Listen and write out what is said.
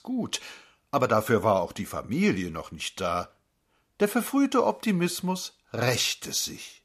gut, aber dafür war auch die Familie noch nicht da. Der verfrühte Optimismus rächte sich,